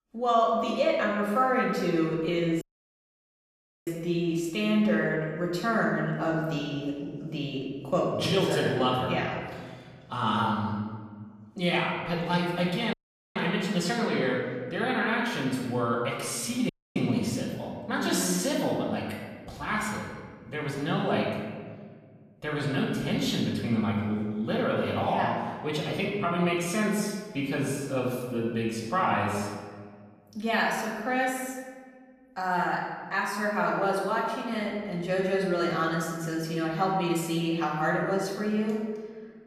Well, the it I'm referring to is the standard return of the, the quote, jilted loser. lover. Yeah. Um, yeah. But like, again, I mentioned this earlier, their interactions were exceedingly civil. Not mm-hmm. just civil, but like placid. There was no like, there was no tension between them, like l- literally at all, yeah. which I think probably makes sense because of the big surprise. Yeah. So, Chris. Uh, asks her how it was watching it, and JoJo's really honest and says, you know, it helped me to see how hard it was for you.